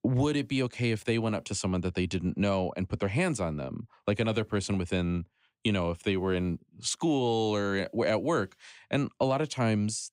would it be okay if they went up to someone that they didn't know and put their hands on them, like another person within, you know, if they were in school or at work? And a lot of times